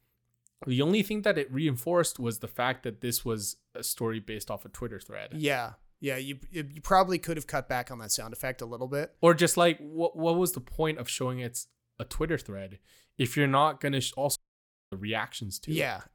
the only thing that it reinforced was the fact that this was a story based off a twitter thread yeah yeah you you probably could have cut back on that sound effect a little bit or just like what, what was the point of showing it's a Twitter thread. If you're not gonna sh- also the reactions to, it. yeah,